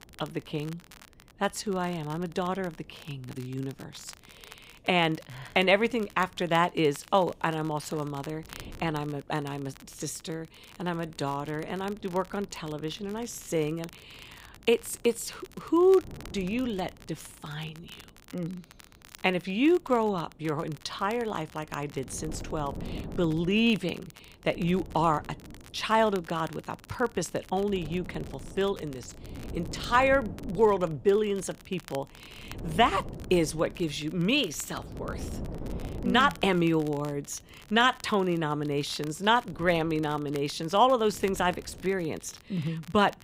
of the King—that's who I am. I'm a daughter of the King of the Universe, and and everything after that is. Oh, and I'm also a mother, and I'm a and I'm a sister, and I'm a daughter, and I work on television, and I sing, and it's it's who do you let define you? Mm. And if you grow up your entire life like I did since twelve, believing that you are a child of god with a purpose that only you can fulfill in this entire world of billions of people that is what gives you me self-worth mm-hmm. not emmy awards not tony nominations not grammy nominations all of those things i've experienced mm-hmm. but